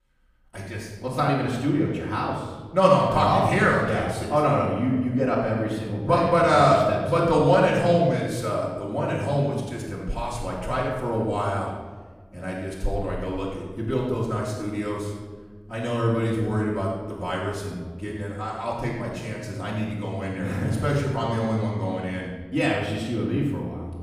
I just Well it's not even a studio, it's your house. No, no, it's I'm talking office. here. I yeah. can't sit. Oh no, no. You you get up every single break. But, but, uh, but the one at home is uh the one at home was just impossible. I tried it for a while and I just told her, I go, look at you built those nice studios. I know everybody's worried about the virus and getting in. I'll take my chances. I need to go in there, especially if I'm the only one going in. Yeah, it was just U of for a while.